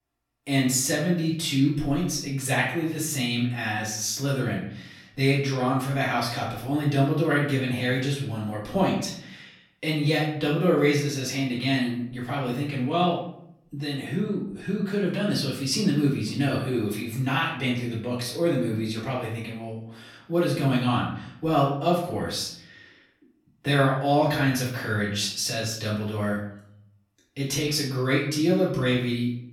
points, exactly the same as Slytherin. They had drawn for the house cup. If only Dumbledore had given Harry just one more point. And yet Dumbledore raises his hand again, and you're probably thinking, Well, then who who could have done this? Well, if you've seen the movies, you know who. If you've not been through the books or the movies, you're probably thinking, Well, what is going on? Well, of course. There are all kinds of courage, says Dumbledore. It takes a great deal of bravery